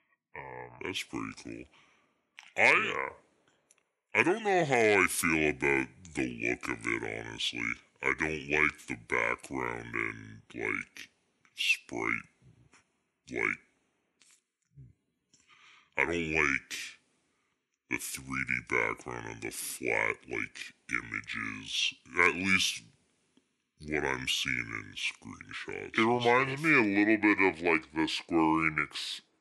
that's pretty cool. I, yeah. I don't know how I feel about the look of it, honestly. I don't like the background and like sprite, like I don't like the 3D background and the flat like images. At least what I'm seeing in screenshots. It reminds stuff. me a little bit of like the Square Enix